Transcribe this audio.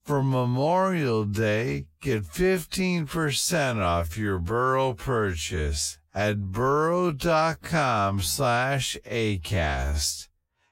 For Memorial Day, get 15% off your Burrow purchase at burrow.com/acast,